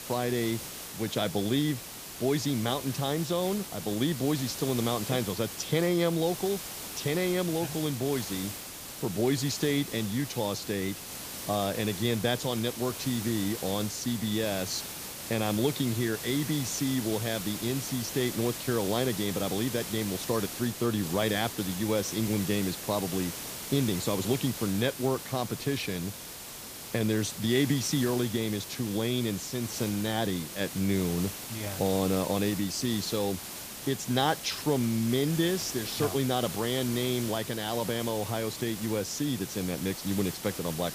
friday which i believe boise mountain time zone i believe boise is still in the mountain time zones that's 10 a.m local 10 a.m local in boise for boise state and utah state uh, and again, that's on network TV on CBS. And I'm looking here; ABC will have the NC State North Carolina game, but I believe that game will start at 3:30, right after the U.S. England game is probably ending. So I was looking for network competition, and there's the ABC early game is Tulane and Cincinnati at noon. Yeah. on uh, on ABC. So. It's not tremendous. There's certainly no. not a brand name like an Alabama, Ohio State, USC that's in that mix. And you wouldn't expect it on Black